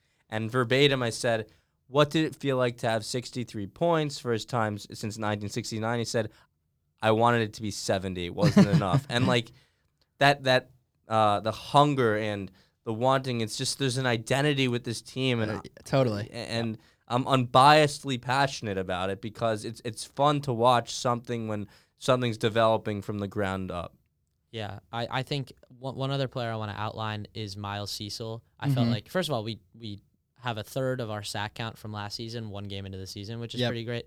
and verbatim i said what did it feel like to have 63 points for his time since 1969? He said, I wanted it to be 70. It wasn't enough. And like that, that uh, the hunger and the wanting, it's just there's an identity with this team. and yeah, Totally. And, and yeah. I'm unbiasedly passionate about it because it's it's fun to watch something when something's developing from the ground up. Yeah. I, I think w- one other player I want to outline is Miles Cecil. I mm-hmm. felt like, first of all, we. we have a third of our sack count from last season, one game into the season, which is yep. pretty great.